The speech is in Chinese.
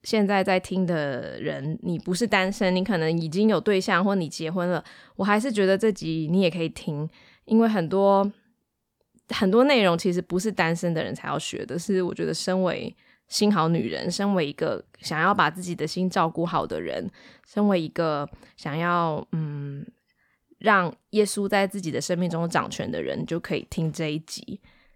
现在在听的人，你不是单身，你可能已经有对象，或你结婚了。我还是觉得这集你也可以听，因为很多很多内容其实不是单身的人才要学的。是我觉得，身为新好女人，身为一个想要把自己的心照顾好的人，身为一个想要嗯让耶稣在自己的生命中掌权的人，就可以听这一集